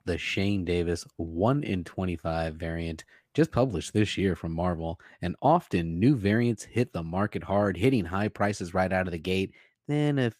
the Shane Davis 1 in 25 variant just published this year from Marvel. And often new variants hit the market hard, hitting high prices right out of the gate. Then a